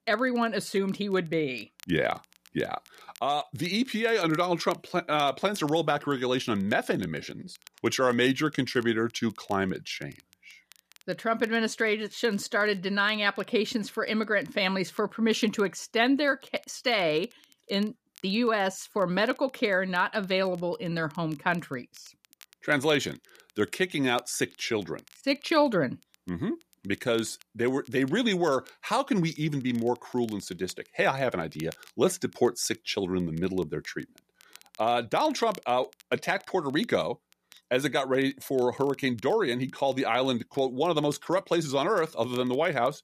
everyone assumed he would be. Yeah, yeah. Uh, the EPA under Donald Trump pl- uh, plans to roll back regulation on methane emissions, which are a major contributor to climate change. The Trump administration started denying applications for immigrant families for permission to extend their stay in the U.S. for medical care not available in their home countries. Translation They're kicking out sick children. Sick children. Mm hmm because they, were, they really were, how can we even be more cruel and sadistic? Hey, I have an idea. Let's deport sick children in the middle of their treatment. Uh, Donald Trump uh, attacked Puerto Rico as it got ready for Hurricane Dorian. He called the island, quote, one of the most corrupt places on Earth, other than the White House,